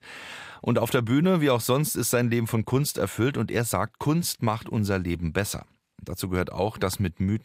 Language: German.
Und auf der Bühne, wie auch sonst, ist sein Leben von Kunst erfüllt und er sagt, Kunst macht unser Leben besser. Dazu gehört auch, dass mit